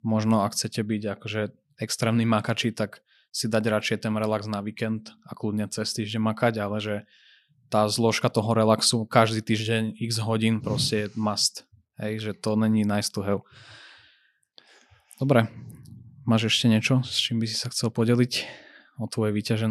Možno ak chcete byť akože extrémny makači, tak si dať radšej ten relax na víkend a kľudne cez týždeň makať, ale že tá zložka toho relaxu každý týždeň, x hodín, mm. proste je must, hej, že to není nice to have. Dobre, máš ešte niečo, s čím by si sa chcel podeliť? O tvojej